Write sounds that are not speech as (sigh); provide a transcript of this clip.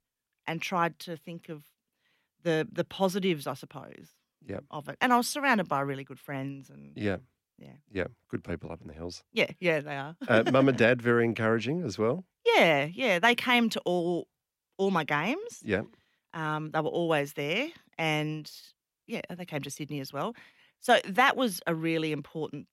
and tried to think of the, the positives, I suppose. Yeah, of it, and I was surrounded by really good friends and yeah, um, yeah, yeah, good people up in the hills. Yeah, yeah, they are. (laughs) uh, Mum and Dad very encouraging as well. Yeah, yeah, they came to all, all my games. Yeah, um, they were always there, and yeah, they came to Sydney as well. So that was a really important